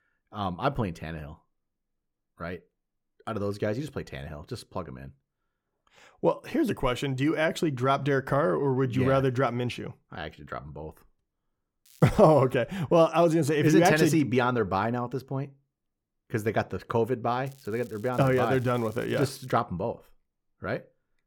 Um, I'm playing Tannehill, right? Out of those guys, you just play Tannehill. Just plug him in. Well, here's a question: Do you actually drop Derek Carr, or would you yeah. rather drop Minshew? I actually drop them both. Oh okay. Well, I was gonna say, if is you it Tennessee actually... beyond their buy now at this point? Because they got the COVID buy, so they got, they're got beyond. buy. Oh yeah, bye. they're done with it. Yeah, just drop them both, right?